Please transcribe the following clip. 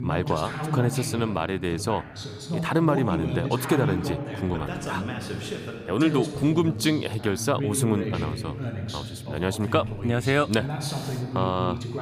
말과 북한에서 쓰는 말에 대해서 다른 말이 많은데 어떻게 다른지 궁금합니다. 네, 오늘도 궁금증 해결사 오승훈 아나운서 나오셨습니다. 안녕하십니까? 안녕하세요. 네. 어...